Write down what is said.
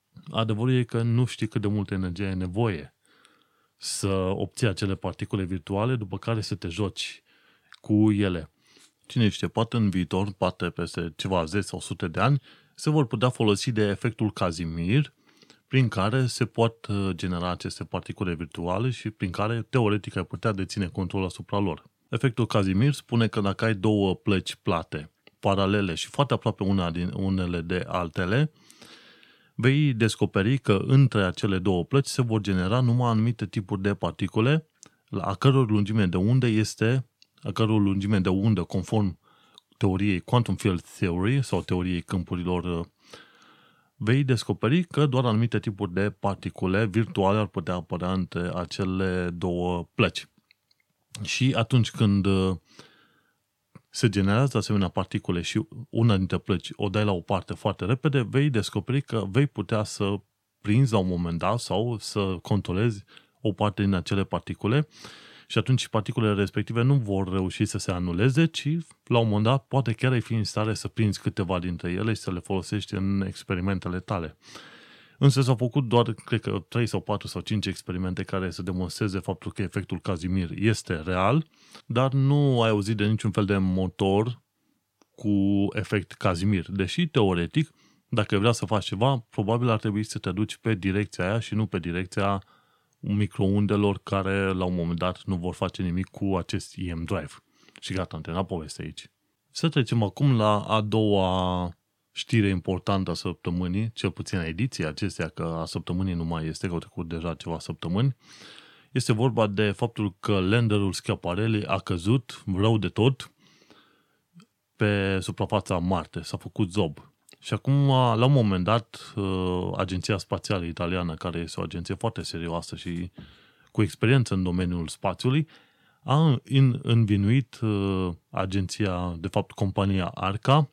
Adevărul e că nu știi cât de multă energie e nevoie să obții acele particule virtuale după care să te joci cu ele. Cine știe, poate în viitor, poate peste ceva zeci sau sute de ani, se vor putea folosi de efectul Casimir prin care se pot genera aceste particule virtuale și prin care teoretic ai putea deține control asupra lor. Efectul Casimir spune că dacă ai două plăci plate, paralele și foarte aproape una din unele de altele, vei descoperi că între acele două plăci se vor genera numai anumite tipuri de particule la căror lungime de unde este, a căror lungime de undă conform teoriei Quantum Field Theory sau teoriei câmpurilor, vei descoperi că doar anumite tipuri de particule virtuale ar putea apărea între acele două plăci. Și atunci când se generează asemenea particule și una dintre plăci o dai la o parte foarte repede, vei descoperi că vei putea să prinzi la un moment dat sau să controlezi o parte din acele particule și atunci particulele respective nu vor reuși să se anuleze, ci la un moment dat poate chiar ai fi în stare să prinzi câteva dintre ele și să le folosești în experimentele tale. Însă s-au făcut doar cred că, 3 sau 4 sau 5 experimente care să demonstreze faptul că efectul Casimir este real, dar nu ai auzit de niciun fel de motor cu efect Casimir. Deși teoretic, dacă vrea să faci ceva, probabil ar trebui să te duci pe direcția aia și nu pe direcția micro care la un moment dat nu vor face nimic cu acest EM Drive. Și gata, antrenap poveste aici. Să trecem acum la a doua știre importantă a săptămânii, cel puțin a ediției acestea, că a săptămânii nu mai este, că au trecut deja ceva săptămâni. Este vorba de faptul că landerul Schiaparelli a căzut rău de tot pe suprafața Marte, s-a făcut zob. Și acum, la un moment dat, agenția spațială italiană, care este o agenție foarte serioasă și cu experiență în domeniul spațiului, a învinuit agenția, de fapt, compania Arca,